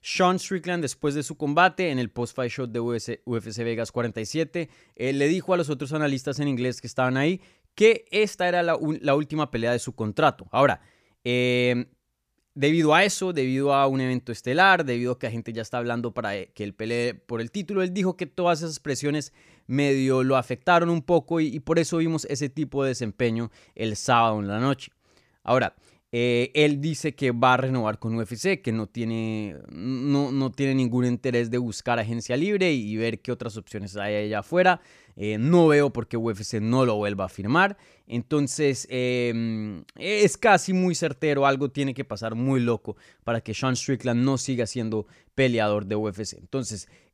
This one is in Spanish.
Sean Strickland después de su combate en el Post-Fight Shot de US, UFC Vegas 47, eh, le dijo a los otros analistas en inglés que estaban ahí que esta era la, la última pelea de su contrato. Ahora, eh... Debido a eso, debido a un evento estelar, debido a que la gente ya está hablando para que el pelee por el título, él dijo que todas esas presiones medio lo afectaron un poco y por eso vimos ese tipo de desempeño el sábado en la noche. Ahora... Eh, él dice que va a renovar con UFC, que no tiene, no, no tiene ningún interés de buscar agencia libre y, y ver qué otras opciones hay allá afuera. Eh, no veo por qué UFC no lo vuelva a firmar. Entonces, eh, es casi muy certero: algo tiene que pasar muy loco para que Sean Strickland no siga siendo peleador de UFC. Entonces,